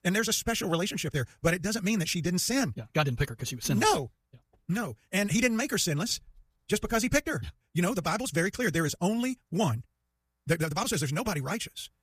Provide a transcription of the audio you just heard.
And there's a special relationship there, but it doesn't mean that she didn't sin. Yeah. God didn't pick her because she was sinless. No. Yeah. No. And he didn't make her sinless. Just because he picked her. Yeah. You know, the Bible's very clear. There is only one. The, the, the Bible says there's nobody righteous